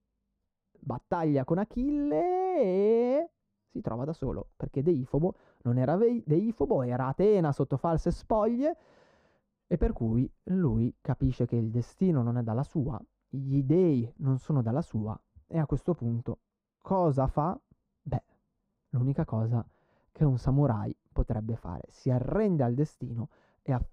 battaglia con Achille e. Si trova da solo perché deifobo non era ve- deifobo, era atena sotto false spoglie, e per cui lui capisce che il destino non è dalla sua, gli dei non sono dalla sua. E a questo punto cosa fa? Beh, l'unica cosa che un samurai potrebbe fare: si arrende al destino e